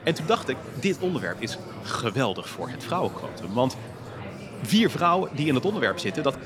En toen dacht ik: Dit onderwerp is geweldig voor het vrouwenquotum. Want vier vrouwen die in het onderwerp zitten, dat